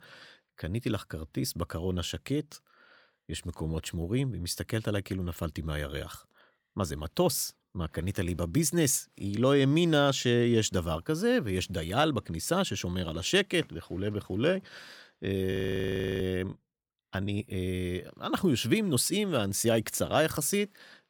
קניתי לך כרטיס בקרון השקט, יש מקומות שמורים, והיא מסתכלת עליי כאילו נפלתי מהירח. מה זה, מטוס? מה, קנית לי בביזנס? היא לא האמינה שיש דבר כזה, ויש דייל בכניסה ששומר על השקט וכולי וכולי. אני, אה, אנחנו יושבים נוסעים והנסיעה היא קצרה יחסית